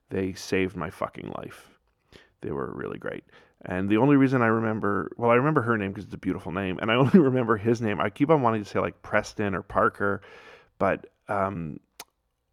they saved my fucking life. They were really great. And the only reason I remember well, I remember her name because it's a beautiful name. And I only remember his name. I keep on wanting to say like Preston or Parker. But